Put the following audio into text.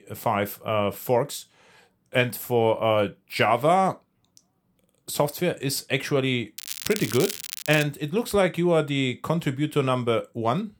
uh, forks and for uh, java software is actually pretty good and it looks like you are the contributor number one